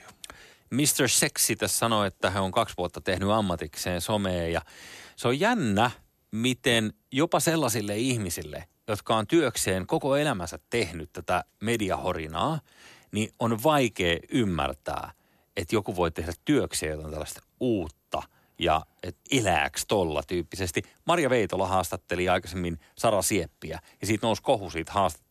Mr. Sexy tässä sanoi, että hän on kaksi vuotta tehnyt ammatikseen somea, ja se on jännä, miten jopa sellaisille ihmisille, jotka on työkseen koko elämänsä tehnyt tätä mediahorinaa, niin on vaikea ymmärtää, että joku voi tehdä työkseen jotain tällaista uutta ja elääks tolla tyyppisesti. Marja Veitola haastatteli aikaisemmin Sara Sieppiä, ja siitä nousi kohu siitä